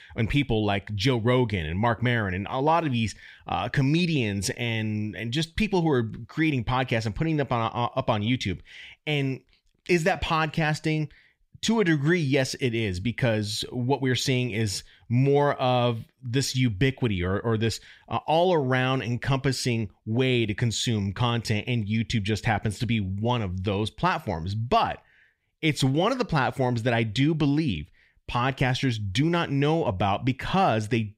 on people like Joe Rogan and Mark Maron and a lot of these uh, comedians and and just people who are creating podcasts and putting them up on, uh, up on YouTube. And is that podcasting? to a degree yes it is because what we're seeing is more of this ubiquity or, or this uh, all-around encompassing way to consume content and youtube just happens to be one of those platforms but it's one of the platforms that i do believe podcasters do not know about because they